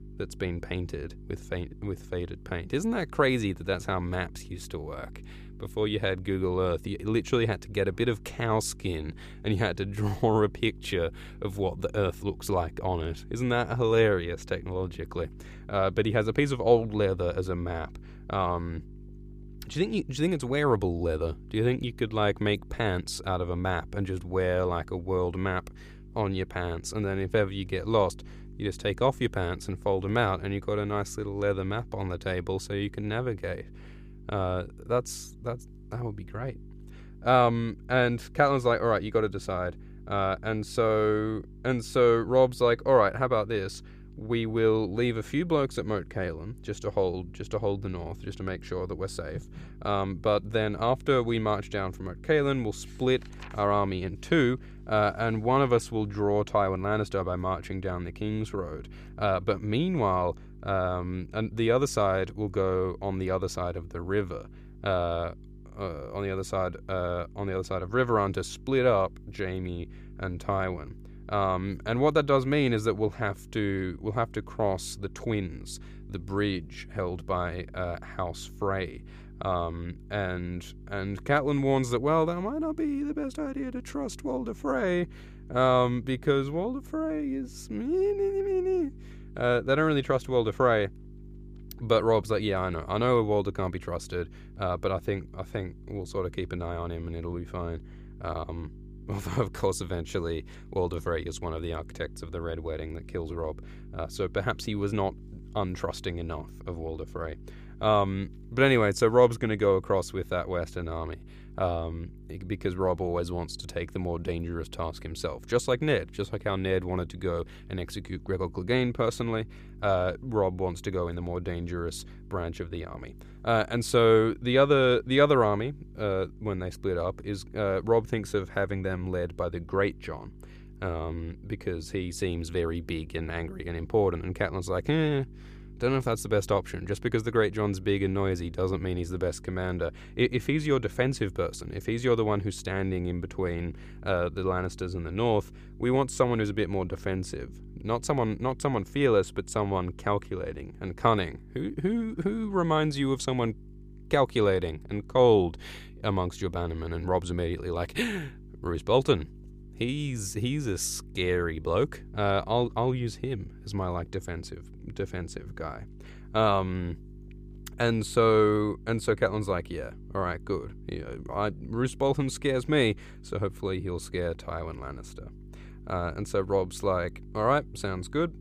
that's been painted with, faint- with faded paint. Isn't that crazy that that's how maps used to work? Before you had Google Earth, you literally had to get a bit of cow skin, and you had to draw a picture of what the Earth looks like on it. Isn't that hilarious, technologically? Uh, but he has a piece of old leather as a map. Um... Do you think you do you think it's wearable leather? Do you think you could like make pants out of a map and just wear like a world map on your pants? And then if ever you get lost, you just take off your pants and fold them out, and you've got a nice little leather map on the table so you can navigate. Uh, that's that's that would be great. Um, and Catlin's like, all right, you got to decide. Uh, and so and so Rob's like, all right, how about this? We will leave a few blokes at Moat Kalen just to hold the north, just to make sure that we're safe. Um, but then, after we march down from Moat Kalen, we'll split our army in two, uh, and one of us will draw Tywin Lannister by marching down the King's Road. Uh, but meanwhile, um, and the other side will go on the other side of the river, uh, uh, on, the other side, uh, on the other side of Riveron to split up Jamie and Tywin. Um, and what that does mean is that we'll have to, we'll have to cross the twins, the bridge held by, uh, House Frey. Um, and, and Catelyn warns that, well, that might not be the best idea to trust Walder Frey, um, because Walder Frey is me, me, me. Uh, they don't really trust Walder Frey, but Rob's like, yeah, I know, I know a Walder can't be trusted, uh, but I think, I think we'll sort of keep an eye on him and it'll be fine. Um. Although, of course, eventually Walder Frey is one of the architects of the Red Wedding that kills Rob, uh, so perhaps he was not untrusting enough of Walder Frey. Um, but anyway, so Rob's going to go across with that western army um, because Rob always wants to take the more dangerous task himself, just like Ned. Just like how Ned wanted to go and execute Gregor Clegane personally, uh, Rob wants to go in the more dangerous branch of the army. Uh, and so the other the other army, uh, when they split up, is uh, Rob thinks of having them led by the Great John um, because he seems very big and angry and important. And Catelyn's like, eh. Don't know if that's the best option. Just because the great John's big and noisy doesn't mean he's the best commander. If he's your defensive person, if he's your the one who's standing in between uh, the Lannisters and the North, we want someone who's a bit more defensive. Not someone, not someone fearless, but someone calculating and cunning. Who, who, who reminds you of someone calculating and cold amongst your bannermen? And Rob's immediately like Bruce Bolton. He's he's a scary bloke. uh I'll I'll use him as my like defensive defensive guy, um, and so and so Catelyn's like, yeah, all right, good. Yeah, i Roose Bolton scares me, so hopefully he'll scare Tywin Lannister. uh And so Rob's like, all right, sounds good.